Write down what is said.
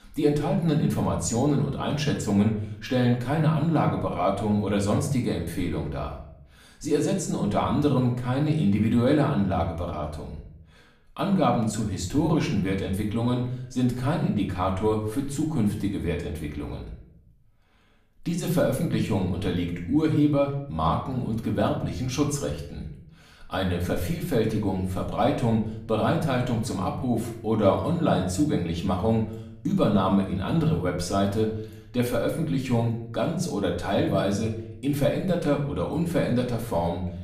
Die enthaltenen Informationen und Einschätzungen stellen keine Anlageberatung oder sonstige Empfehlung dar. Sie ersetzen unter anderem keine individuelle Anlageberatung. Angaben zu historischen Wertentwicklungen sind kein Indikator für zukünftige Wertentwicklungen. Diese Veröffentlichung unterliegt Urheber-, Marken- und gewerblichen Schutzrechten. Eine Vervielfältigung, Verbreitung, Bereithaltung zum Abruf oder Online-Zugänglichmachung, Übernahme in andere Webseite, der Veröffentlichung ganz oder teilweise in veränderter oder unveränderter Form